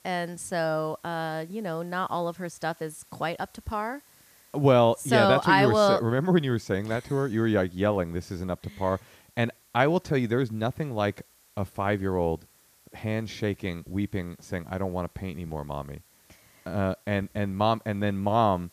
and so uh you know not all of her stuff is quite up to par. Well, so yeah, that's what I you were will... saying. remember when you were saying that to her you were like yelling this isn't up to par and I will tell you there's nothing like a 5-year-old hand shaking weeping saying I don't want to paint anymore mommy. Uh, and and mom and then mom